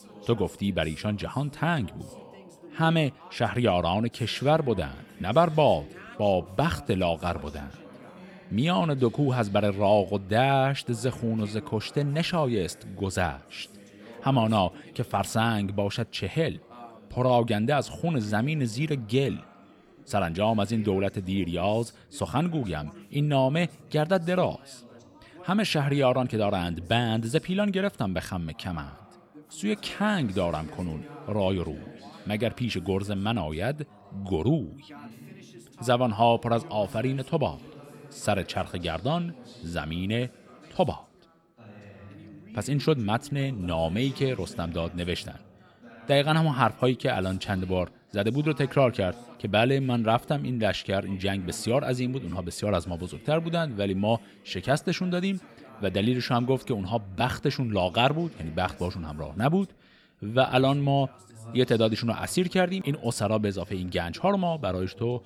تو گفتی بر ایشان جهان تنگ بود همه شهریاران کشور بودند بر باد با بخت لاغر بودند میان دو کوه از بر راغ و دشت ز خون و ز کشته نشایست گذشت همانا که فرسنگ باشد چهل پراگنده از خون زمین زیر گل سرانجام از این دولت دیریاز سخن گویم این نامه گردد دراز همه شهریاران که دارند بند ز پیلان گرفتم به خم کمند سوی کنگ دارم کنون رای روی مگر پیش گرز من آید گروی زبانها پر از آفرین تو باد سر چرخ گردان زمین تو پس این شد متن ای که رستم داد نوشتن دقیقا همون هم حرف هایی که الان چند بار زده بود رو تکرار کرد که بله من رفتم این لشکر این جنگ بسیار از این بود اونها بسیار از ما بزرگتر بودند ولی ما شکستشون دادیم و دلیلش هم گفت که اونها بختشون لاغر بود یعنی بخت باشون همراه نبود و الان ما یه تعدادشون رو اسیر کردیم این اسرا به اضافه این گنج رو ما برایش تو